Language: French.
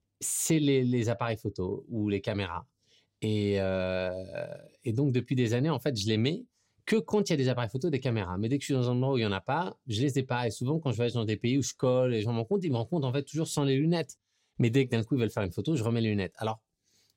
c'est les, les appareils photos ou les caméras. Et, euh, et donc, depuis des années, en fait, je les mets que quand il y a des appareils photos, des caméras. Mais dès que je suis dans un endroit où il n'y en a pas, je les ai pas. Et souvent, quand je voyage dans des pays où je colle et je rends compte, ils me rencontrent en fait toujours sans les lunettes. Mais dès que d'un coup ils veulent faire une photo, je remets les lunettes. Alors